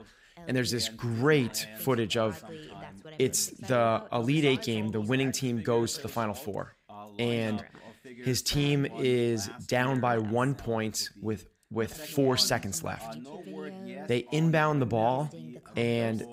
And there's this great footage of it's the Elite Eight game. The winning team goes to the Final Four, and his team is down by one point with with four seconds left. They inbound the ball, and